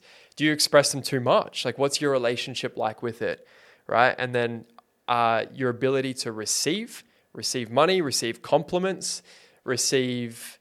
Do you express them too much? Like what's your relationship like with it? Right? And then uh, your ability to receive, receive money, receive compliments, receive